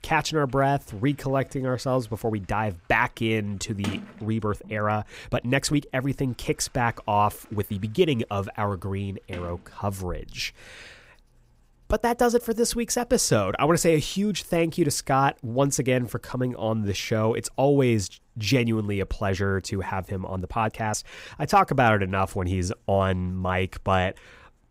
catching our breath, recollecting ourselves before we dive back into the Rebirth era. But next week, everything kicks back off with the beginning of our Green Arrow coverage. Ridge. But that does it for this week's episode. I want to say a huge thank you to Scott once again for coming on the show. It's always genuinely a pleasure to have him on the podcast. I talk about it enough when he's on mic, but